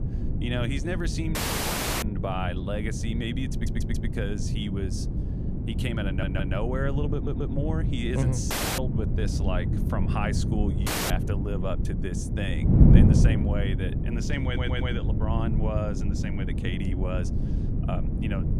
You know, he's never seemed burdened by legacy. Maybe it's because he was, he came out of nowhere a little bit more. He isn't Mm -hmm. saddled with this, like, from high school, you have to live up to this thing in the same way that, in the same way that LeBron was, in the same way that KD was. um, You know,